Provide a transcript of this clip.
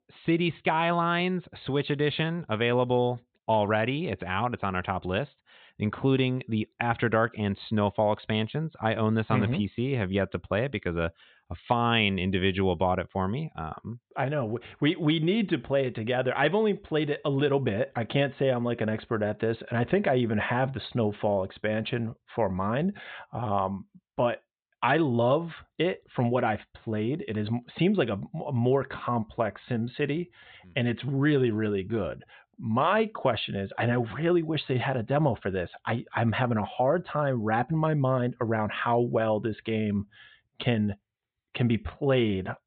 City Skylines Switch Edition available already. It's out, it's on our top list, including the After Dark and Snowfall expansions. I own this on mm-hmm. the PC, have yet to play it because of. A fine individual bought it for me. Um, I know we we need to play it together. I've only played it a little bit. I can't say I'm like an expert at this. And I think I even have the Snowfall expansion for mine. Um, but I love it from what I've played. It is seems like a, a more complex SimCity, and it's really really good. My question is, and I really wish they would had a demo for this. I I'm having a hard time wrapping my mind around how well this game can. Can be played